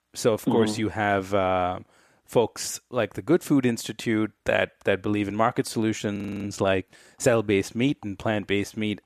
so, of mm-hmm. course, you have uh, folks like the Good Food Institute that that believe in market solutions, like cell-based meat and plant-based meat